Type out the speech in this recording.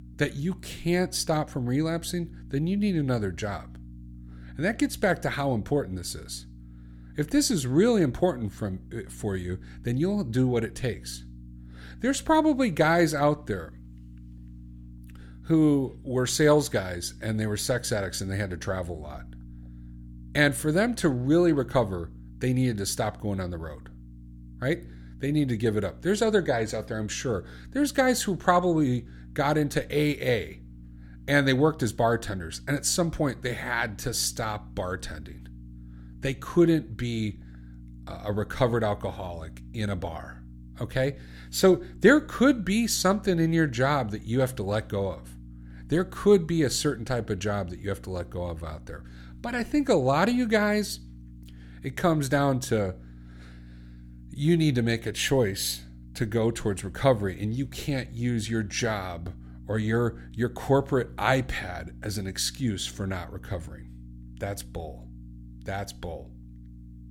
that you can't stop from relapsing, then you need another job. And that gets back to how important this is. If this is really important from, for you, then you'll do what it takes. There's probably guys out there who were sales guys and they were sex addicts and they had to travel a lot. And for them to really recover, they needed to stop going on the road, right? They need to give it up. There's other guys out there, I'm sure. There's guys who probably. Got into AA and they worked as bartenders. And at some point, they had to stop bartending. They couldn't be a recovered alcoholic in a bar. Okay. So there could be something in your job that you have to let go of. There could be a certain type of job that you have to let go of out there. But I think a lot of you guys, it comes down to you need to make a choice. To go towards recovery, and you can't use your job or your your corporate iPad as an excuse for not recovering. That's bull. That's bull.